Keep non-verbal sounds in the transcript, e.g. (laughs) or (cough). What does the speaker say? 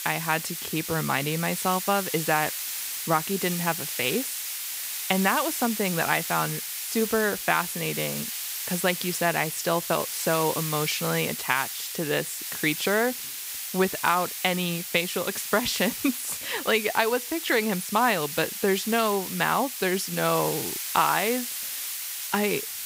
I had to keep reminding myself of is that Rocky didn't have a face. And that was something that I found super fascinating because, like you said, I still felt so emotionally attached to this creature without any facial expressions. (laughs) like I was picturing him smile, but there's no mouth, there's no eyes. I,